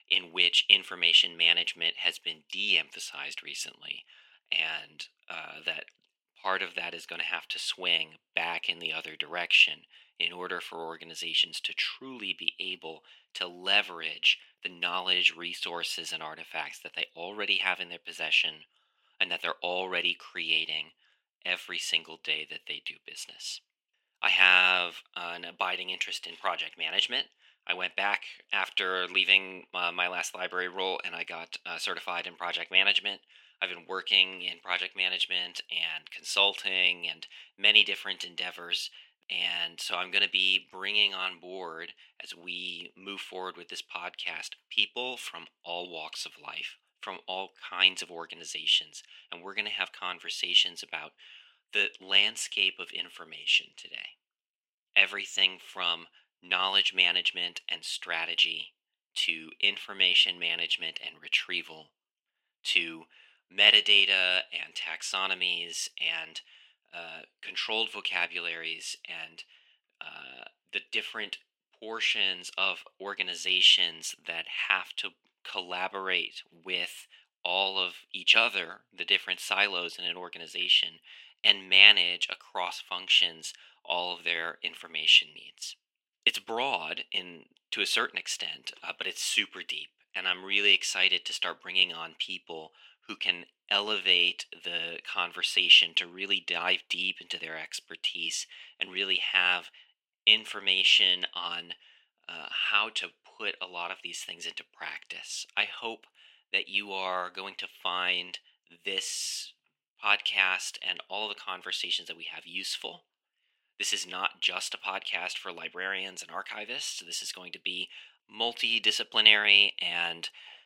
in which information management has been de-emphasized recently. And uh, that part of that is going to have to swing back in the other direction in order for organizations to truly be able to leverage the knowledge, resources, and artifacts that they already have in their possession and that they're already creating every single day that they do business. I have an abiding interest in project management. I went back after leaving uh, my last library role and I got uh, certified in project management. I've been working in project management and consulting and many different endeavors. And so I'm going to be bringing on board as we move forward with this podcast, people from all walks of life, from all kinds of organizations. And we're going to have conversations about the landscape of information today everything from knowledge management and strategy to information management and retrieval to metadata and taxonomies and uh, controlled vocabularies and uh, the different portions of organizations that have to collaborate with all of each other, the different silos in an organization, and manage across functions all of their information needs. It's broad in to a certain extent, uh, but it's super deep. and I'm really excited to start bringing on people, who can elevate the conversation to really dive deep into their expertise and really have information on uh, how to put a lot of these things into practice. I hope that you are going to find this podcast and all of the conversations that we have useful. This is not just a podcast for librarians and archivists, this is going to be multidisciplinary and